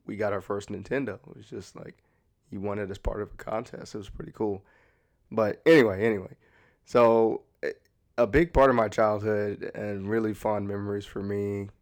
we got our first Nintendo. It was just like he won it as part of a contest. It was pretty cool. But anyway, anyway. So, a big part of my childhood and really fond memories for me